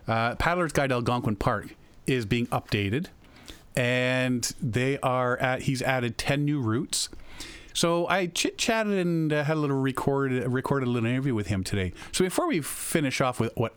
Uh, Paddler's Guide to Algonquin Park is being updated, and they are at. He's added ten new routes. So I chit chatted and uh, had a little recorded, recorded a little interview with him today. So before we finish off with what